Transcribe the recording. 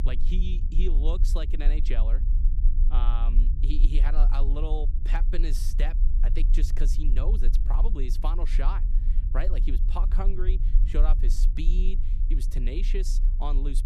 like he he looks like an NHLer. Um, he he had a, a little pep in his step. I think just because he knows it's probably his final shot, right? Like he was puck hungry, showed off his speed. He was tenacious on loose